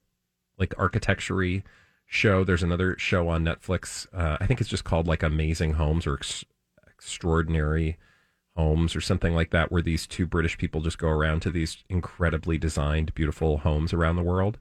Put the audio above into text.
like architecture show. There's another show on Netflix. Uh, I think it's just called like Amazing Homes or Ex- Extraordinary Homes or something like that, where these two British people just go around to these incredibly designed, beautiful homes around the world.